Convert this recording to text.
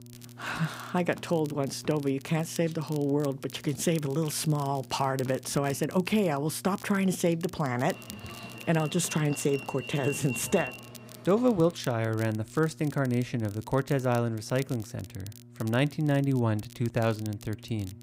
I got told once, Dova, you can't save the whole world, but you can save a little small part of it, so I said, Okay, I will stop trying to save the planet, and I'll just try and save Cortez instead. Dova Wiltshire ran the first incarnation of the Cortez Island Recycling Center from 1991 to